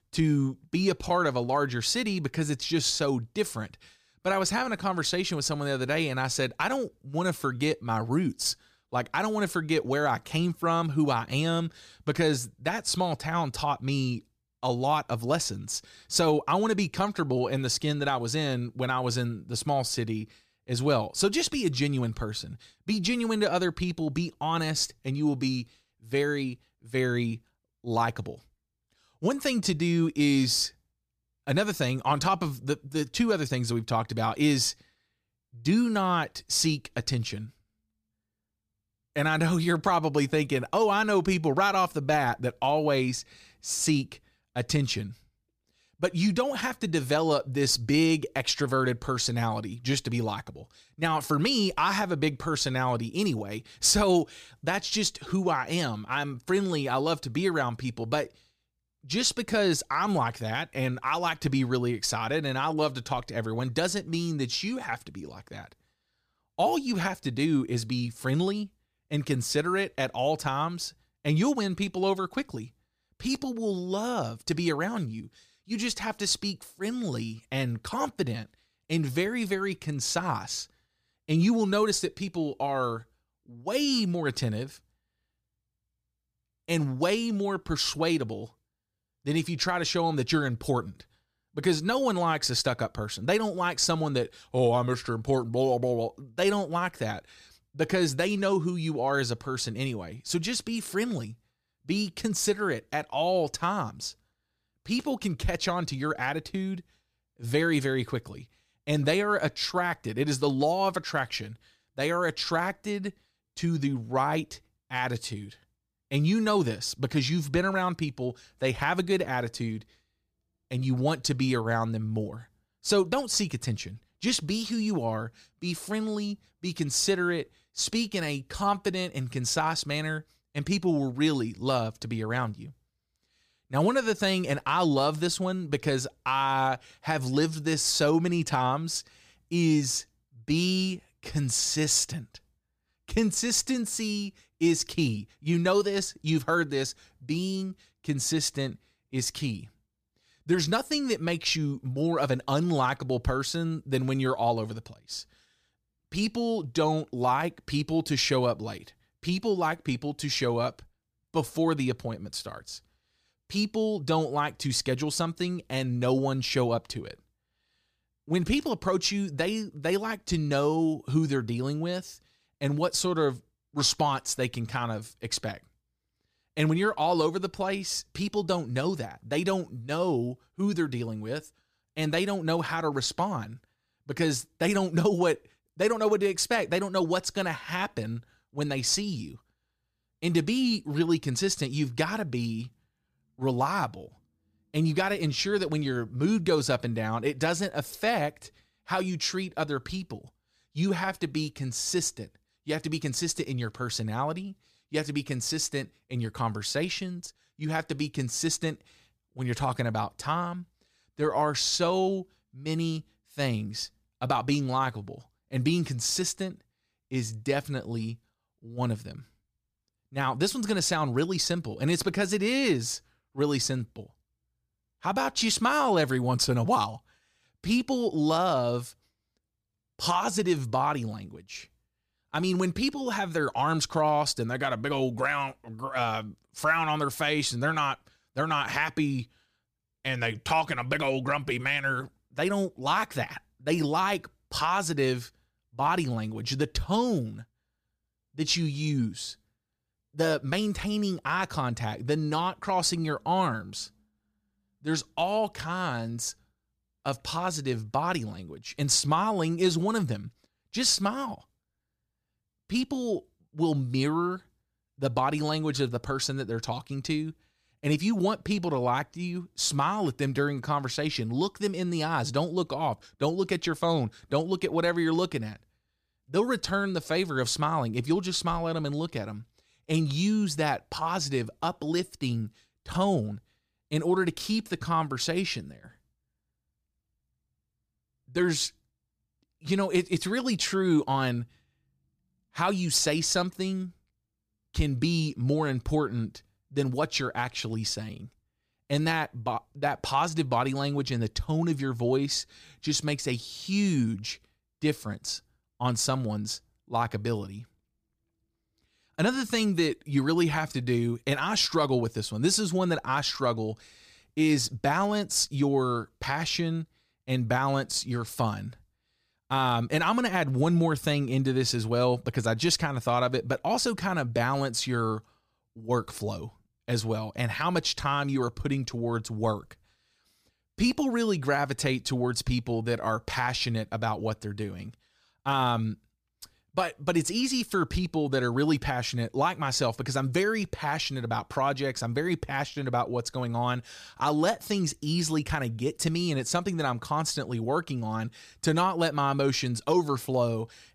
to be a part of a larger city because it's just so different. But I was having a conversation with someone the other day, and I said, I don't want to forget my roots. Like, I don't want to forget where I came from, who I am, because that small town taught me a lot of lessons. So I want to be comfortable in the skin that I was in when I was in the small city as well. So just be a genuine person, be genuine to other people, be honest, and you will be very, very likable. One thing to do is. Another thing on top of the the two other things that we've talked about is do not seek attention. And I know you're probably thinking, "Oh, I know people right off the bat that always seek attention." But you don't have to develop this big extroverted personality just to be likable. Now, for me, I have a big personality anyway, so that's just who I am. I'm friendly, I love to be around people, but just because I'm like that and I like to be really excited and I love to talk to everyone doesn't mean that you have to be like that. All you have to do is be friendly and considerate at all times, and you'll win people over quickly. People will love to be around you. You just have to speak friendly and confident and very, very concise. And you will notice that people are way more attentive and way more persuadable than if you try to show them that you're important because no one likes a stuck-up person they don't like someone that oh i'm mr important blah blah blah they don't like that because they know who you are as a person anyway so just be friendly be considerate at all times people can catch on to your attitude very very quickly and they are attracted it is the law of attraction they are attracted to the right attitude and you know this because you've been around people, they have a good attitude, and you want to be around them more. So don't seek attention. Just be who you are, be friendly, be considerate, speak in a confident and concise manner, and people will really love to be around you. Now, one other thing, and I love this one because I have lived this so many times, is be consistent consistency is key you know this you've heard this being consistent is key there's nothing that makes you more of an unlikable person than when you're all over the place people don't like people to show up late people like people to show up before the appointment starts people don't like to schedule something and no one show up to it when people approach you they they like to know who they're dealing with and what sort of response they can kind of expect. And when you're all over the place, people don't know that. They don't know who they're dealing with and they don't know how to respond because they don't know what they don't know what to expect. They don't know what's gonna happen when they see you. And to be really consistent, you've got to be reliable. And you gotta ensure that when your mood goes up and down, it doesn't affect how you treat other people. You have to be consistent. You have to be consistent in your personality. You have to be consistent in your conversations. You have to be consistent when you're talking about time. There are so many things about being likable, and being consistent is definitely one of them. Now, this one's gonna sound really simple, and it's because it is really simple. How about you smile every once in a while? People love positive body language. I mean, when people have their arms crossed and they got a big old ground, uh, frown on their face and they're not, they're not happy and they talk in a big old grumpy manner, they don't like that. They like positive body language. The tone that you use, the maintaining eye contact, the not crossing your arms. There's all kinds of positive body language, and smiling is one of them. Just smile people will mirror the body language of the person that they're talking to and if you want people to like you smile at them during the conversation look them in the eyes don't look off don't look at your phone don't look at whatever you're looking at they'll return the favor of smiling if you'll just smile at them and look at them and use that positive uplifting tone in order to keep the conversation there there's you know it, it's really true on how you say something can be more important than what you're actually saying and that, bo- that positive body language and the tone of your voice just makes a huge difference on someone's likability another thing that you really have to do and i struggle with this one this is one that i struggle is balance your passion and balance your fun um and I'm going to add one more thing into this as well because I just kind of thought of it but also kind of balance your workflow as well and how much time you are putting towards work. People really gravitate towards people that are passionate about what they're doing. Um but, but it's easy for people that are really passionate, like myself, because I'm very passionate about projects. I'm very passionate about what's going on. I let things easily kind of get to me. And it's something that I'm constantly working on to not let my emotions overflow